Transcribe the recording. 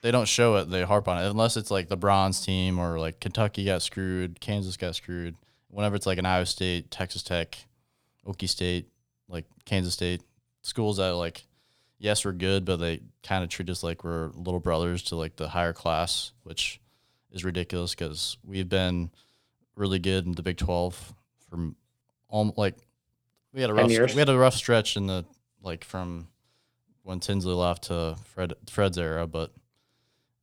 they don't show it. They harp on it unless it's like the bronze team or like Kentucky got screwed, Kansas got screwed whenever it's like an iowa state texas tech okie state like kansas state schools that are like yes we're good but they kind of treat us like we're little brothers to like the higher class which is ridiculous because we've been really good in the big 12 from all like we had, a rough, we had a rough stretch in the like from when tinsley left to fred fred's era but